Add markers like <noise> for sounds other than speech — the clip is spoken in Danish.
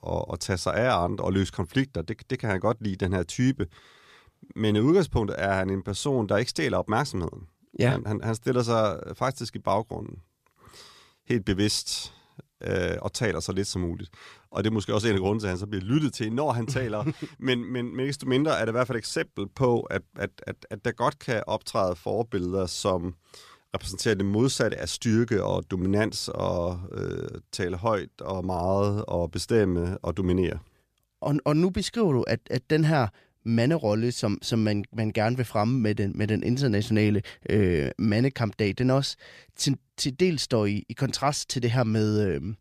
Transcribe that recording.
og, og, og, og tage sig af andre og løse konflikter. Det, det kan han godt lide, den her type. Men i udgangspunktet er han en person, der ikke stiller opmærksomheden. Ja. Han, han, han stiller sig faktisk i baggrunden. Helt bevidst. Øh, og taler så lidt som muligt. Og det er måske også en af grunde til, at han så bliver lyttet til, når han taler. <laughs> men mest men mindre er det i hvert fald et eksempel på, at, at, at, at der godt kan optræde forbilleder som repræsenterer det modsat af styrke og dominans og øh, tale højt og meget og bestemme og dominere. Og, og nu beskriver du, at, at den her manderolle, som som man man gerne vil fremme med den, med den internationale øh, mandekampdag den også til til del står i, i kontrast til det her med